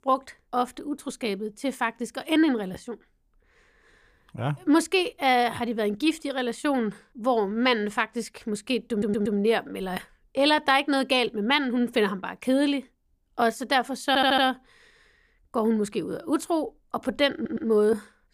brugte ofte utroskabet til faktisk at ende en relation. Ja. Måske øh, har de været en giftig relation, hvor manden faktisk måske dominerer dem, eller, eller der er ikke noget galt med manden, hun finder ham bare kedelig, og så derfor så går hun måske ud af utro, og på den måde,